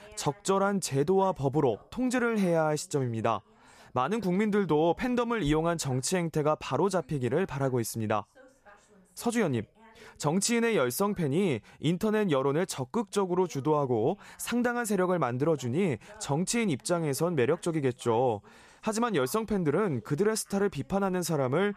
적절한 제도와 법으로 통제를 해야 할 시점입니다. 많은 국민들도 팬덤을 이용한 정치 행태가 바로잡히기를 바라고 있습니다. 서주현님. 정치인의 열성팬이 인터넷 여론을 적극적으로 주도하고 상당한 세력을 만들어주니 정치인 입장에선 매력적이겠죠. 하지만 열성팬들은 그들의 스타를 비판하는 사람을